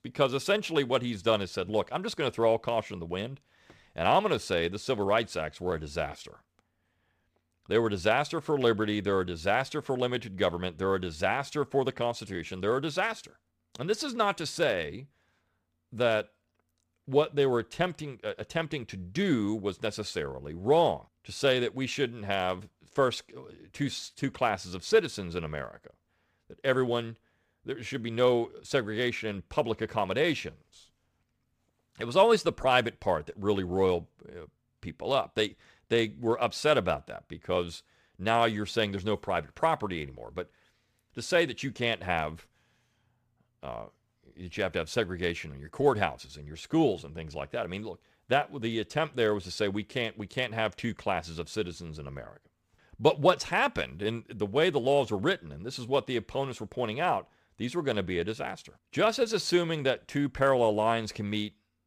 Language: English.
because essentially what he's done is said, look, I'm just going to throw all caution in the wind and I'm going to say the Civil Rights Acts were a disaster. They were a disaster for liberty. They're a disaster for limited government. They're a disaster for the Constitution. They're a disaster. And this is not to say that. What they were attempting uh, attempting to do was necessarily wrong. To say that we shouldn't have first two, two classes of citizens in America, that everyone there should be no segregation in public accommodations. It was always the private part that really royal uh, people up. They they were upset about that because now you're saying there's no private property anymore. But to say that you can't have. Uh, you have to have segregation in your courthouses and your schools and things like that. I mean, look, that the attempt there was to say we can't, we can't have two classes of citizens in America. But what's happened in the way the laws were written, and this is what the opponents were pointing out, these were going to be a disaster. Just as assuming that two parallel lines can meet